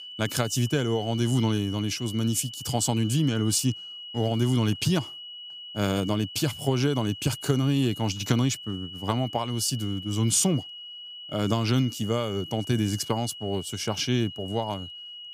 la créativité, elle est au rendez-vous dans les dans les choses magnifiques qui transcendent une vie, mais elle est aussi au rendez-vous dans les pires, euh, dans les pires projets, dans les pires conneries. Et quand je dis conneries, je peux vraiment parler aussi de, de zones sombres euh, d'un jeune qui va euh, tenter des expériences pour euh, se chercher et pour voir. Euh,